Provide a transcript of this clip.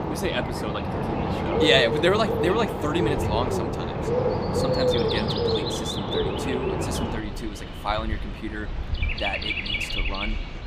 we say episode like it's a tv show yeah, yeah but they were like they were like 30 minutes long sometimes sometimes it would get him to delete system32 and system32 is like a file on your computer that it needs to run